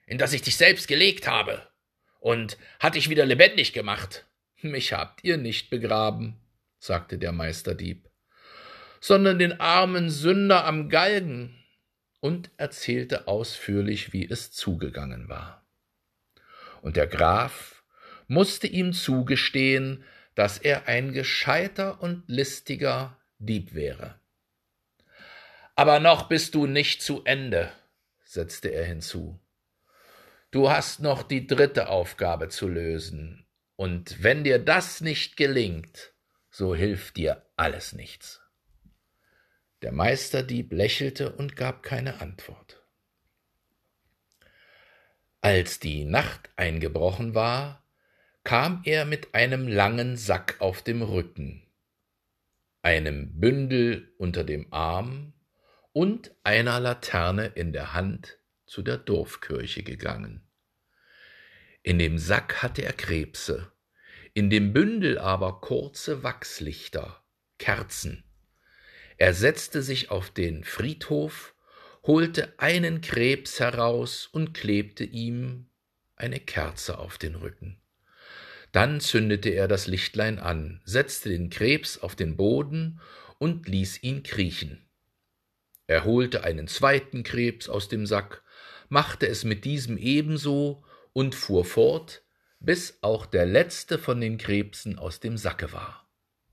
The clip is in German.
in das ich dich selbst gelegt habe? Und hat dich wieder lebendig gemacht? Mich habt ihr nicht begraben, sagte der Meisterdieb, sondern den armen Sünder am Galgen, und erzählte ausführlich, wie es zugegangen war. Und der Graf mußte ihm zugestehen, dass er ein gescheiter und listiger Dieb wäre. Aber noch bist du nicht zu Ende, setzte er hinzu. Du hast noch die dritte Aufgabe zu lösen. Und wenn dir das nicht gelingt, so hilft dir alles nichts. Der Meisterdieb lächelte und gab keine Antwort. Als die Nacht eingebrochen war, kam er mit einem langen Sack auf dem Rücken, einem Bündel unter dem Arm und einer Laterne in der Hand zu der Dorfkirche gegangen. In dem Sack hatte er Krebse, in dem Bündel aber kurze Wachslichter, Kerzen. Er setzte sich auf den Friedhof holte einen Krebs heraus und klebte ihm eine Kerze auf den Rücken. Dann zündete er das Lichtlein an, setzte den Krebs auf den Boden und ließ ihn kriechen. Er holte einen zweiten Krebs aus dem Sack, machte es mit diesem ebenso und fuhr fort, bis auch der letzte von den Krebsen aus dem Sacke war.